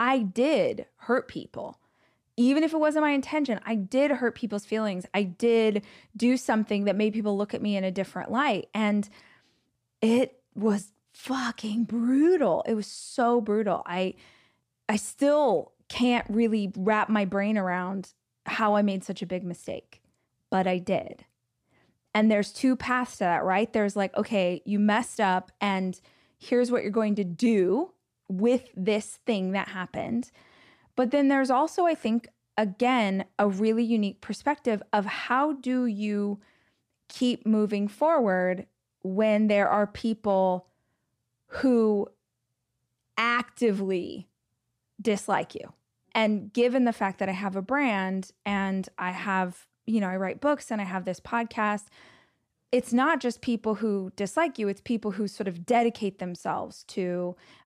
I did hurt people. Even if it wasn't my intention, I did hurt people's feelings. I did do something that made people look at me in a different light. And it was fucking brutal. It was so brutal. I. I still can't really wrap my brain around how I made such a big mistake, but I did. And there's two paths to that, right? There's like, okay, you messed up, and here's what you're going to do with this thing that happened. But then there's also, I think, again, a really unique perspective of how do you keep moving forward when there are people who actively. Dislike you. And given the fact that I have a brand and I have, you know, I write books and I have this podcast, it's not just people who dislike you. It's people who sort of dedicate themselves to